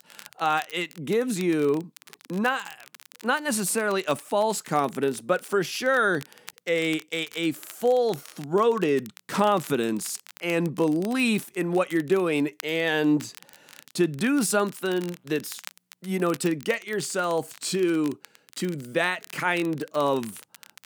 uh, it gives you not not necessarily a false confidence, but for sure. A, a, a full-throated confidence and belief in what you're doing and to do something that's you know to get yourself to to that kind of